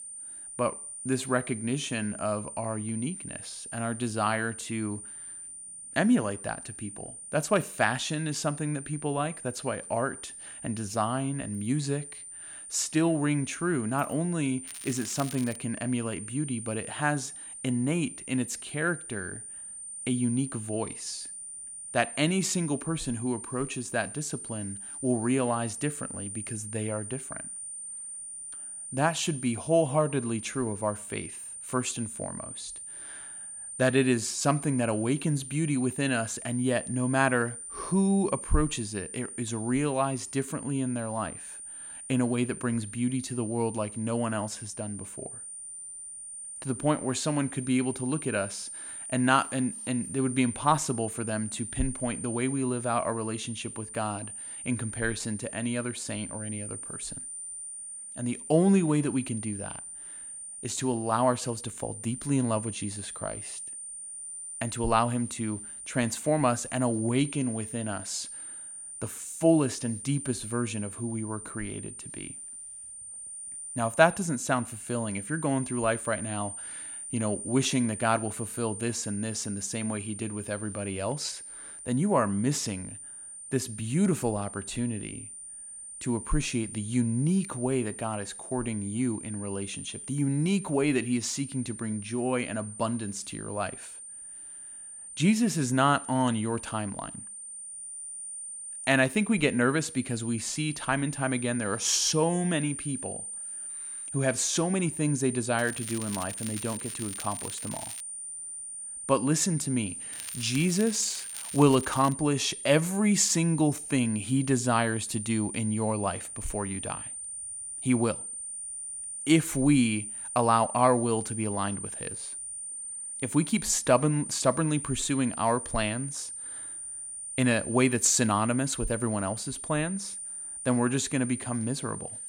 But this recognition of our uniqueness and our desire to emulate that to people. That's why fashion is something that people like, that's why art and design and music. Still ring true. Not only is it something that can emulate beauty, but it has innate in its character a unique voice that any single person who approaches that discipline will realize differently because they are different. That should be wholeheartedly true of our faith, first and foremost, that it is something that awakens beauty within us, and yet no matter who approaches it, it is realized differently in their life. In a way that brings beauty to the world like no one else has done before. To the point where someone could be able to look at us and not and, and it would be impossible for them to pinpoint the way we live out our relationship with God in comparison to any other saint or any other person. And the only way that we can do that is to allow ourselves to fall deeply in love with Jesus Christ and to allow him to transform us and awaken within us. The fullest and deepest version of who we were created to be. Now, if that doesn't sound fulfilling, if you're going through life right now, you know, wishing that God will fulfill this and this in the same way He did with everybody else, then you are missing this beautiful opportunity to appreciate the unique way that God is courting you in relationship, the unique way that He is seeking to bring joy and abundance to your life. Jesus is not on your timeline. And I think we get nervous because we see time and time again there are so many people who have so many things they desire to do in life and they don't get to accomplish them all. But listen to me Jesus will accomplish every single thing he desires to do in your life before you die. He will. If we allow our will to be aligned with his, if we keep stubbornly pursuing our plans. In a way that's synonymous with everyone else's plans, then we're just going to become miserable